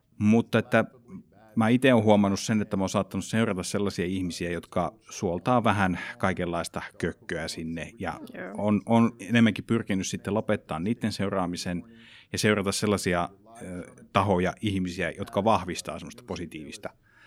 Mutta että mä itse olen huomannut sen että mä oon saattanut seurata sellaisia ihmisiä jotka suoltaa vähän kaikenlaista kökköä sinne ja yeah. on on enemmänkin pyrkinyt sitten lopettaa niiden seuraamisen ja seurata sellaisia äh, tahoja ihmisiä jotka vahvistaa semmoista positiivista